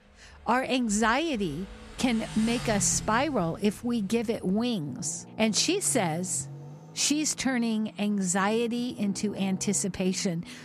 our anxiety can make us spiral if we give it wings. And she says, She's turning anxiety into anticipation